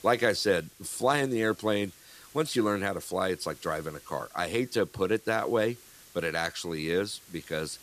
Like I said, flying the airplane, once you learn how to fly, it's like driving a car. I hate to put it that way, but it actually is because